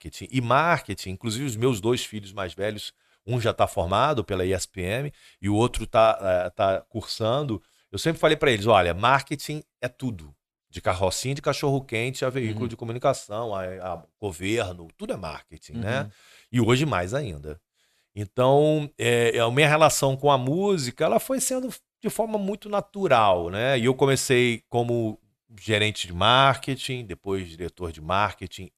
e marketing inclusive os meus dois filhos mais velhos um já está formado pela ISPM e o outro está tá cursando. Eu sempre falei para eles, olha, marketing é tudo. De carrocinha, de cachorro-quente a veículo uhum. de comunicação, a, a governo, tudo é marketing, uhum. né? E hoje mais ainda. Então, é, a minha relação com a música ela foi sendo de forma muito natural, né? E eu comecei como gerente de marketing, depois diretor de marketing